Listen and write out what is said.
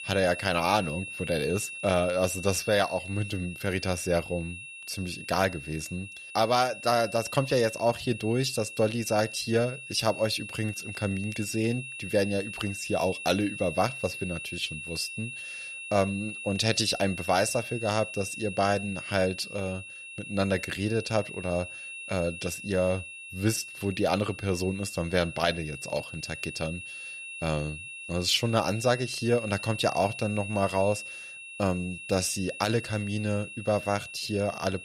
hat er ja keine Ahnung wo der ist äh, also das wäre ja auch mit dem Veritas Serum ziemlich egal gewesen aber da das kommt ja jetzt auch hier durch dass Dolly sagt hier ich habe euch übrigens im Kamin gesehen die werden ja übrigens hier auch alle überwacht was wir natürlich schon wussten ähm, und hätte ich einen Beweis dafür gehabt dass ihr beiden halt äh, miteinander geredet habt oder äh, dass ihr wisst, wo die andere Person ist, dann werden beide jetzt auch hinter Gittern. Ähm, das ist schon eine Ansage hier und da kommt ja auch dann nochmal raus, ähm, dass sie alle Kamine überwacht hier, alle